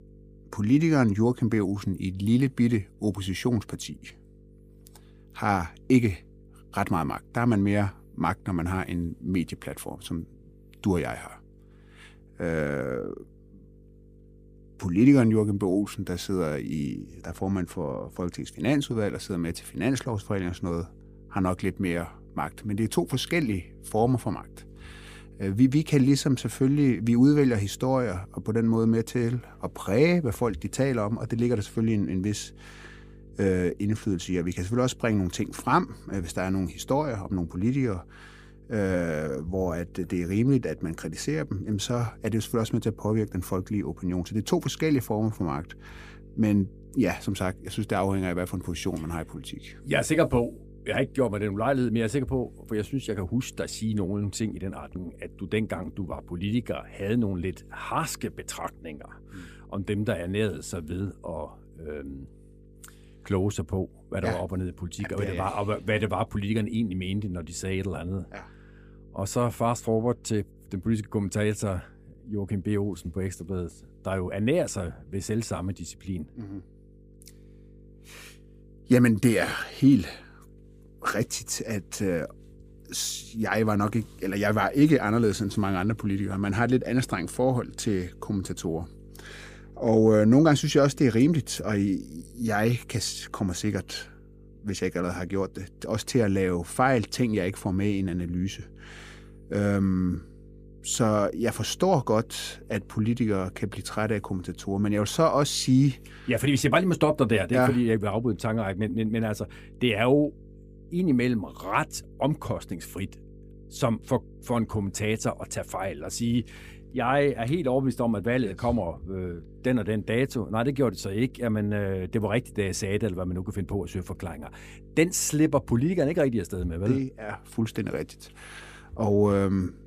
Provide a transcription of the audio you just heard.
politikeren Jochen B. Olsen i et lille bitte oppositionsparti har ikke ret meget magt. Der er man mere magt, når man har en medieplatform, som du og jeg har. Øh, politikeren Olsen der sidder i får formand for Folketingets Finansudvalg, der sidder med til finanslovsforen og sådan noget, har nok lidt mere magt. Men det er to forskellige former for magt. Vi, vi kan ligesom selvfølgelig, vi udvælger historier og på den måde med til at præge, hvad folk de taler om, og det ligger der selvfølgelig en, en vis øh, indflydelse i. Og vi kan selvfølgelig også bringe nogle ting frem, øh, hvis der er nogle historier om nogle politikere, øh, hvor at det er rimeligt, at man kritiserer dem, jamen så er det selvfølgelig også med til at påvirke den folkelige opinion. Så det er to forskellige former for magt. Men ja, som sagt, jeg synes, det afhænger af, hvad for en position man har i politik. Jeg er sikker på... Jeg har ikke gjort mig den lejlighed, men jeg er sikker på, for jeg synes, jeg kan huske dig at sige nogle ting i den art, at du dengang, du var politiker, havde nogle lidt harske betragtninger mm. om dem, der er ned sig ved at øhm, kloge sig på, hvad der ja. var op og ned i politik, ja, og, hvad det... Det var, og hvad det var, politikerne egentlig mente, når de sagde et eller andet. Ja. Og så fast forward til den politiske kommentator, Jørgen B. Olsen på Ekstra der jo ernærer sig ved selv samme disciplin. Mm-hmm. Jamen, det er helt rigtigt, at øh, jeg var nok ikke, eller jeg var ikke anderledes end så mange andre politikere. Man har et lidt anstrengt forhold til kommentatorer. Og øh, nogle gange synes jeg også, det er rimeligt, og jeg kan kommer sikkert, hvis jeg ikke allerede har gjort det, også til at lave fejl, ting, jeg ikke får med i en analyse. Øhm, så jeg forstår godt, at politikere kan blive trætte af kommentatorer, men jeg vil så også sige... Ja, fordi vi jeg bare lige må stoppe dig der, det er ja. ikke, fordi jeg vil afbryde en tankereg, men, men, men, men altså, det er jo indimellem ret omkostningsfrit, som for, for en kommentator at tage fejl og sige, jeg er helt overbevist om, at valget kommer øh, den og den dato. Nej, det gjorde det så ikke. Jamen, øh, det var rigtigt, da jeg sagde det, eller hvad man nu kan finde på at søge forklaringer. Den slipper politikerne ikke rigtig af sted med, vel? Det er fuldstændig rigtigt. Og